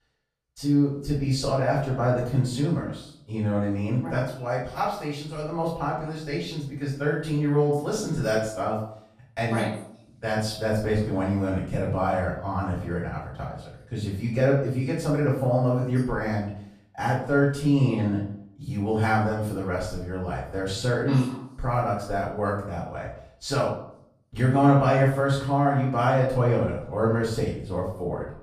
to, to be sought after by the consumers you know what i mean right. that's why pop stations are the most popular stations because 13 year olds listen to that stuff and right. That's that's basically when you gonna get a buyer on if you're an advertiser because if you get a, if you get somebody to fall in love with your brand at thirteen you will have them for the rest of your life. There are certain products that work that way. So you're going to buy your first car and you buy a Toyota or a Mercedes or a Ford.